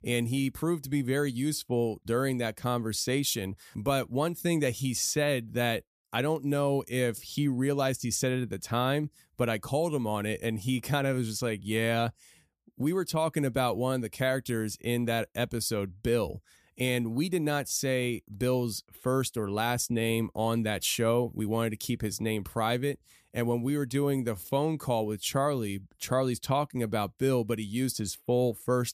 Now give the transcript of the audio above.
And he proved to be very useful during that conversation. But one thing that he said that I don't know if he realized he said it at the time, but I called him on it and he kind of was just like, yeah. We were talking about one of the characters in that episode, Bill. And we did not say Bill's first or last name on that show. We wanted to keep his name private. And when we were doing the phone call with Charlie, Charlie's talking about Bill, but he used his full